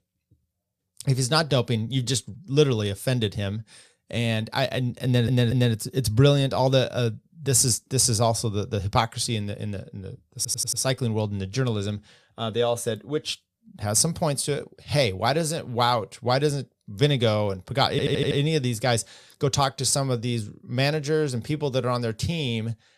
If he's not doping, you just literally offended him, and I and, and then it's it's brilliant. All the uh, this is this is also the the hypocrisy in the in the, in the in the cycling world and the journalism. uh They all said which has some points to it. Hey, why doesn't Wout? Why doesn't Vinigo and Pagot, any of these guys? Go talk to some of these managers and people that are on their team.